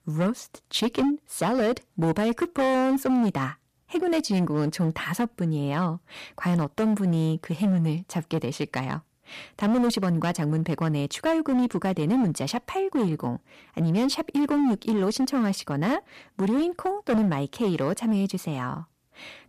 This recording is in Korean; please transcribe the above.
로스트 치킨 샐러드 모바일 쿠폰 쏩니다. 행군의 주인공은 총 다섯 분이에요. 과연 어떤 분이 그 행운을 잡게 되실까요? 단문 50원과 장문 100원에 추가요금이 부과되는 문자 샵 8910, 아니면 샵 1061로 신청하시거나, 무료인 콩 또는 마이케이로 참여해주세요.